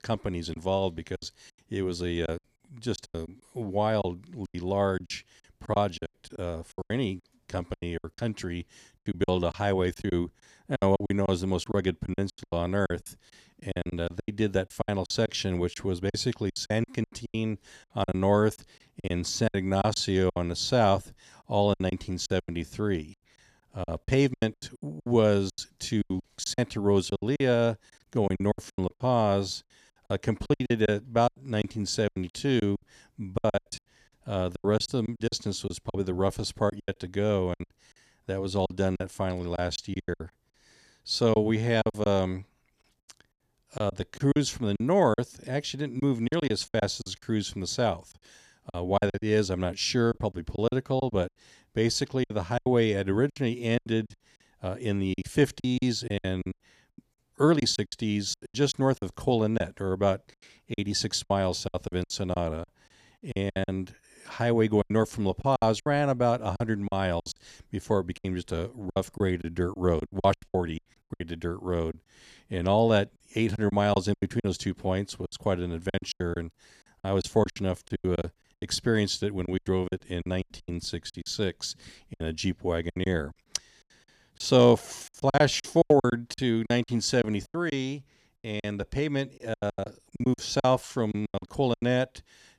companies involved because it was a uh, just a wildly large. Project uh, for any company or country to build a highway through you know, what we know as the most rugged peninsula on Earth, and uh, they did that final section, which was basically San Quintín on the north and San Ignacio on the south, all in 1973. Uh, pavement was to Santa Rosalía going north from La Paz, uh, completed at about 1972, but. Uh, the rest of the distance was probably the roughest part yet to go, and that was all done that finally last year. so we have um, uh, the cruise from the north actually didn't move nearly as fast as the cruise from the south. Uh, why that is, i'm not sure. probably political, but basically the highway had originally ended uh, in the 50s and early 60s, just north of Colinet, or about 86 miles south of ensenada. And Highway going north from La Paz ran about a 100 miles before it became just a rough graded dirt road, washboardy graded dirt road. And all that 800 miles in between those two points was quite an adventure. And I was fortunate enough to uh, experience it when we drove it in 1966 in a Jeep Wagoneer. So flash forward to 1973, and the pavement uh, moved south from uh, Colonet.